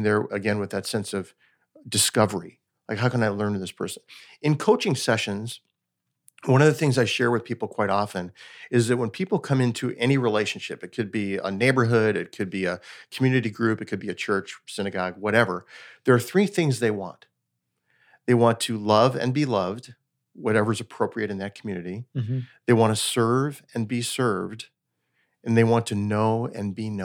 there again with that sense of discovery like, how can I learn to this person? In coaching sessions, one of the things I share with people quite often is that when people come into any relationship, it could be a neighborhood, it could be a community group, it could be a church, synagogue, whatever, there are three things they want. They want to love and be loved, whatever's appropriate in that community. Mm-hmm. They want to serve and be served, and they want to know and be